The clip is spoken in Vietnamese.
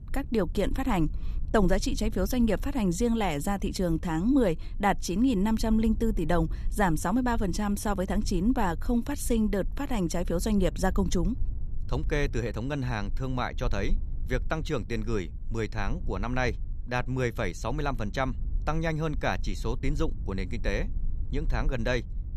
các điều kiện phát hành. Tổng giá trị trái phiếu doanh nghiệp phát hành riêng lẻ ra thị trường tháng 10 đạt 9.504 tỷ đồng, giảm 63% so với tháng 9 và không phát sinh đợt phát hành trái phiếu doanh nghiệp ra công chúng. Thống kê từ hệ thống ngân hàng thương mại cho thấy, việc tăng trưởng tiền gửi 10 tháng của năm nay đạt 10,65% tăng nhanh hơn cả chỉ số tín dụng của nền kinh tế. Những tháng gần đây,